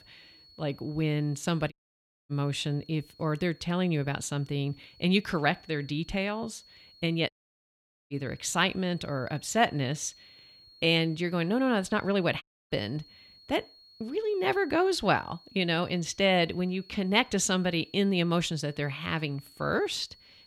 like when somebody emotion if or they're telling you about something and you correct their details, and yet either excitement or upsetness. And you're going, no, no, no. That's not really what happened. That really never goes well, you know. Instead, when you connect to somebody in the emotions that they're having first,